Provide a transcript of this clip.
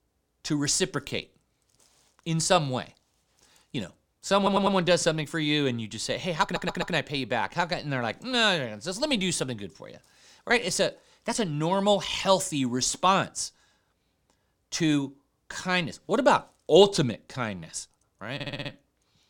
to reciprocate in some way you know someone does something for you and you just say hey how can i pay you back how can I? and they're like let me do something good for you right it's a that's a normal healthy response to kindness what about ultimate kindness right